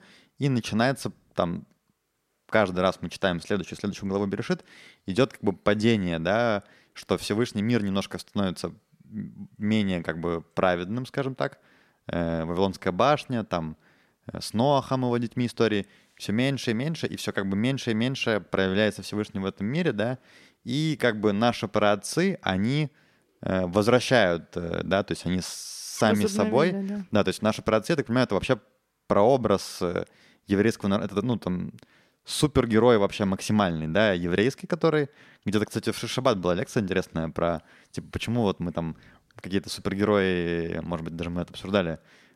и начинается, там каждый раз мы читаем следующую, следующую главу берешит, идет как бы падение, да, что Всевышний мир немножко становится менее как бы праведным, скажем так, Вавилонская башня, там с его детьми истории, все меньше и меньше, и все как бы меньше и меньше проявляется Всевышний в этом мире, да? И как бы наши парадцы, они возвращают, да, то есть они сами Особенно собой, меня, да. да, то есть наши парадцы, так понимаю, это вообще про образ еврейского народа, ну, там супергерой вообще максимальный, да, еврейский, который, где-то, кстати, в Шишабад была лекция интересная про, типа, почему вот мы там какие-то супергерои, может быть, даже мы это обсуждали,